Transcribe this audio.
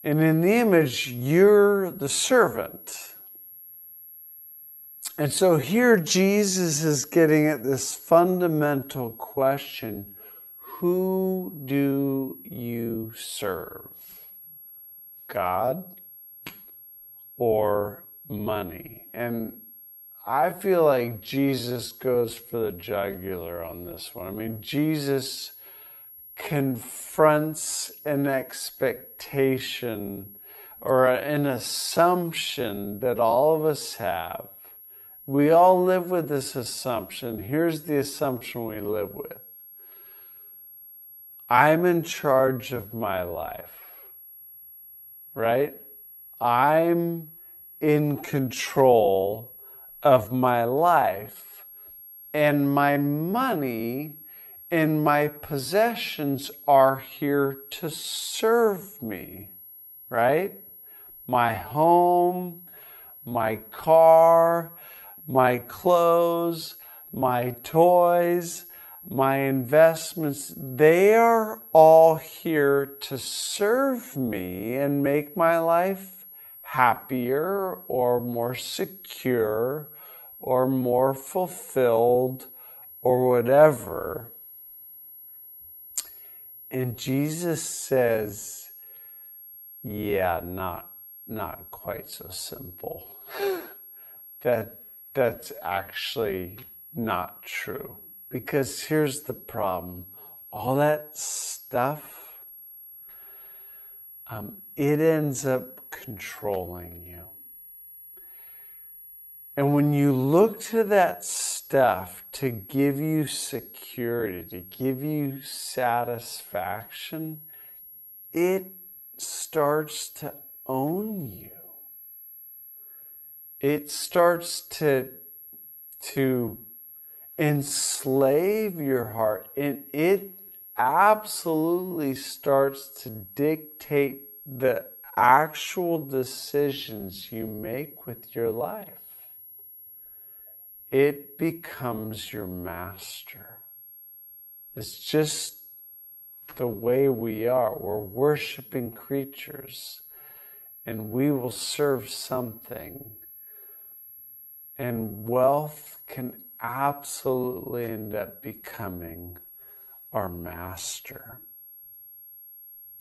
and in the image you're the servant and so here jesus is getting at this fundamental question who do you serve? God or money? And I feel like Jesus goes for the jugular on this one. I mean, Jesus confronts an expectation or an assumption that all of us have. We all live with this assumption. Here's the assumption we live with I'm in charge of my life, right? I'm in control of my life, and my money and my possessions are here to serve me, right? My home my car my clothes my toys my investments they are all here to serve me and make my life happier or more secure or more fulfilled or whatever and jesus says yeah not not quite so simple that that's actually not true because here's the problem all that stuff um, it ends up controlling you and when you look to that stuff to give you security to give you satisfaction it starts to own you it starts to to enslave your heart and it absolutely starts to dictate the actual decisions you make with your life it becomes your master it's just the way we are we're worshiping creatures and we will serve something and wealth can absolutely end up becoming our master